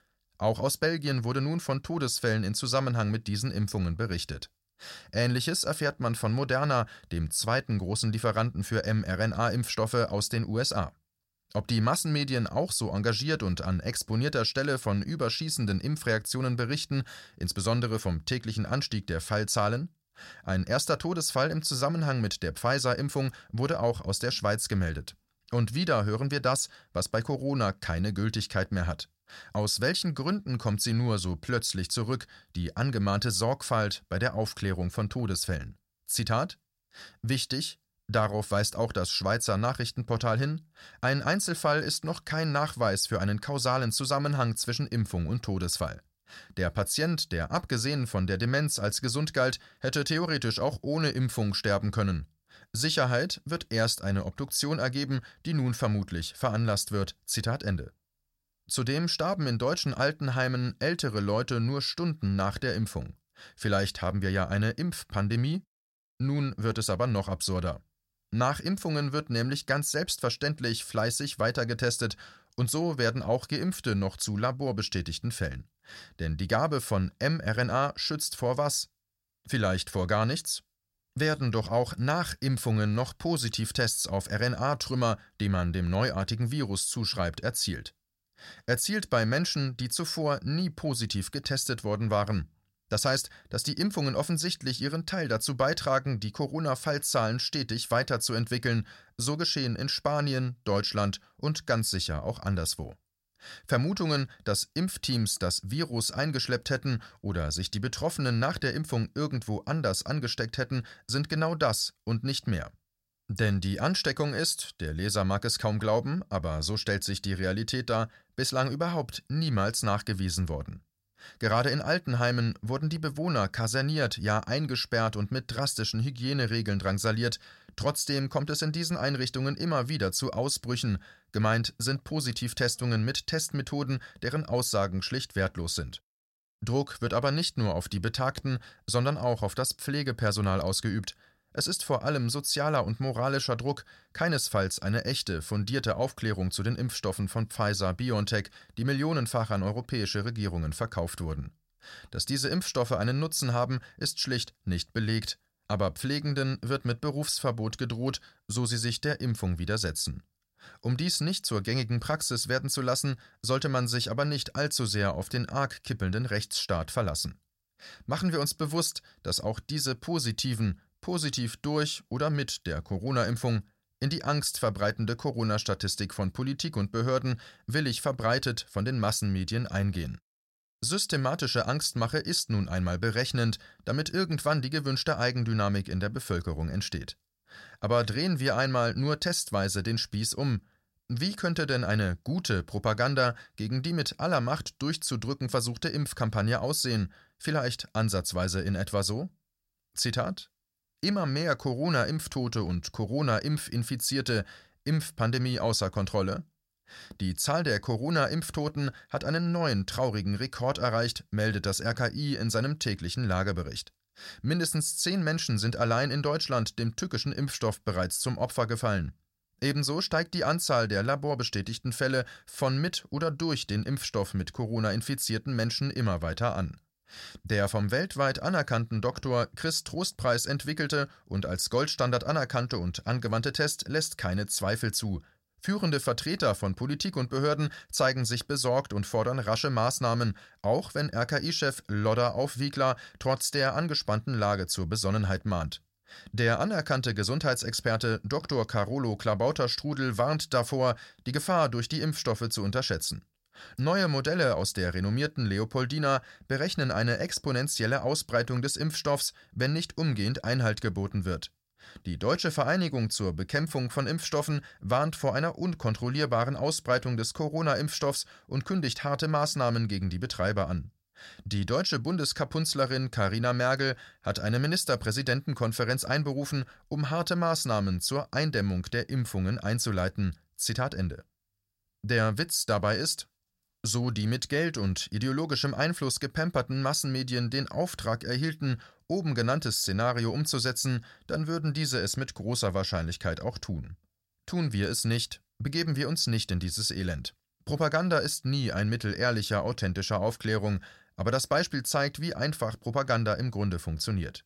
auch aus Belgien wurde nun von Todesfällen in Zusammenhang mit diesen Impfungen berichtet. Ähnliches erfährt man von Moderna, dem zweiten großen Lieferanten für mRNA-Impfstoffe aus den USA. Ob die Massenmedien auch so engagiert und an exponierter Stelle von überschießenden Impfreaktionen berichten, insbesondere vom täglichen Anstieg der Fallzahlen? Ein erster Todesfall im Zusammenhang mit der Pfizer-Impfung wurde auch aus der Schweiz gemeldet. Und wieder hören wir das, was bei Corona keine Gültigkeit mehr hat. Aus welchen Gründen kommt sie nur so plötzlich zurück, die angemahnte Sorgfalt bei der Aufklärung von Todesfällen? Zitat: Wichtig, darauf weist auch das Schweizer Nachrichtenportal hin, ein Einzelfall ist noch kein Nachweis für einen kausalen Zusammenhang zwischen Impfung und Todesfall. Der Patient, der abgesehen von der Demenz als gesund galt, hätte theoretisch auch ohne Impfung sterben können. Sicherheit wird erst eine Obduktion ergeben, die nun vermutlich veranlasst wird. Zitat Ende. Zudem starben in deutschen Altenheimen ältere Leute nur Stunden nach der Impfung. Vielleicht haben wir ja eine Impfpandemie. Nun wird es aber noch absurder. Nach Impfungen wird nämlich ganz selbstverständlich fleißig weitergetestet und so werden auch Geimpfte noch zu laborbestätigten Fällen. Denn die Gabe von mRNA schützt vor was? Vielleicht vor gar nichts? Werden doch auch nach Impfungen noch Positivtests auf RNA-Trümmer, die man dem neuartigen Virus zuschreibt, erzielt? erzielt bei Menschen, die zuvor nie positiv getestet worden waren, das heißt, dass die Impfungen offensichtlich ihren Teil dazu beitragen, die Corona Fallzahlen stetig weiterzuentwickeln, so geschehen in Spanien, Deutschland und ganz sicher auch anderswo. Vermutungen, dass Impfteams das Virus eingeschleppt hätten oder sich die Betroffenen nach der Impfung irgendwo anders angesteckt hätten, sind genau das und nicht mehr. Denn die Ansteckung ist, der Leser mag es kaum glauben, aber so stellt sich die Realität dar, bislang überhaupt niemals nachgewiesen worden. Gerade in Altenheimen wurden die Bewohner kaserniert, ja eingesperrt und mit drastischen Hygieneregeln drangsaliert, trotzdem kommt es in diesen Einrichtungen immer wieder zu Ausbrüchen, gemeint sind Positivtestungen mit Testmethoden, deren Aussagen schlicht wertlos sind. Druck wird aber nicht nur auf die Betagten, sondern auch auf das Pflegepersonal ausgeübt, es ist vor allem sozialer und moralischer Druck, keinesfalls eine echte, fundierte Aufklärung zu den Impfstoffen von Pfizer, BioNTech, die millionenfach an europäische Regierungen verkauft wurden. Dass diese Impfstoffe einen Nutzen haben, ist schlicht nicht belegt, aber Pflegenden wird mit Berufsverbot gedroht, so sie sich der Impfung widersetzen. Um dies nicht zur gängigen Praxis werden zu lassen, sollte man sich aber nicht allzu sehr auf den arg kippelnden Rechtsstaat verlassen. Machen wir uns bewusst, dass auch diese positiven, Positiv durch oder mit der Corona-Impfung, in die angstverbreitende Corona-Statistik von Politik und Behörden willig verbreitet von den Massenmedien eingehen. Systematische Angstmache ist nun einmal berechnend, damit irgendwann die gewünschte Eigendynamik in der Bevölkerung entsteht. Aber drehen wir einmal nur testweise den Spieß um. Wie könnte denn eine gute Propaganda gegen die mit aller Macht durchzudrücken versuchte Impfkampagne aussehen, vielleicht ansatzweise in etwa so? Zitat Immer mehr Corona-Impftote und Corona-Impfinfizierte, Impfpandemie außer Kontrolle? Die Zahl der Corona-Impftoten hat einen neuen traurigen Rekord erreicht, meldet das RKI in seinem täglichen Lagebericht. Mindestens zehn Menschen sind allein in Deutschland dem tückischen Impfstoff bereits zum Opfer gefallen. Ebenso steigt die Anzahl der laborbestätigten Fälle von mit oder durch den Impfstoff mit Corona-infizierten Menschen immer weiter an. Der vom weltweit anerkannten Doktor Christ Trostpreis entwickelte und als Goldstandard anerkannte und angewandte Test lässt keine Zweifel zu. Führende Vertreter von Politik und Behörden zeigen sich besorgt und fordern rasche Maßnahmen, auch wenn RKI Chef Lodder Aufwiegler trotz der angespannten Lage zur Besonnenheit mahnt. Der anerkannte Gesundheitsexperte Dr. Carolo Klabauter Strudel warnt davor, die Gefahr durch die Impfstoffe zu unterschätzen. Neue Modelle aus der renommierten Leopoldina berechnen eine exponentielle Ausbreitung des Impfstoffs, wenn nicht umgehend Einhalt geboten wird. Die deutsche Vereinigung zur Bekämpfung von Impfstoffen warnt vor einer unkontrollierbaren Ausbreitung des Corona-Impfstoffs und kündigt harte Maßnahmen gegen die Betreiber an. Die deutsche Bundeskapunzlerin Karina Mergel hat eine Ministerpräsidentenkonferenz einberufen, um harte Maßnahmen zur Eindämmung der Impfungen einzuleiten. Zitat Ende. Der Witz dabei ist, so, die mit Geld und ideologischem Einfluss gepemperten Massenmedien den Auftrag erhielten, oben genanntes Szenario umzusetzen, dann würden diese es mit großer Wahrscheinlichkeit auch tun. Tun wir es nicht, begeben wir uns nicht in dieses Elend. Propaganda ist nie ein Mittel ehrlicher, authentischer Aufklärung, aber das Beispiel zeigt, wie einfach Propaganda im Grunde funktioniert.